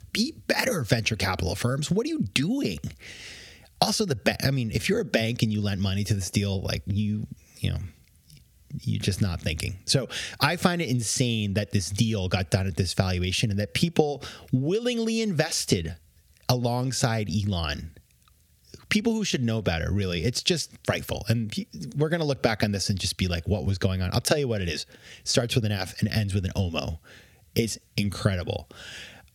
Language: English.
be better venture capital firms what are you doing also the i mean if you're a bank and you lent money to this deal like you you know you're just not thinking. So I find it insane that this deal got done at this valuation, and that people willingly invested alongside Elon. People who should know better. It, really, it's just frightful. And we're gonna look back on this and just be like, "What was going on?" I'll tell you what it is. It starts with an F and ends with an OMO. It's incredible.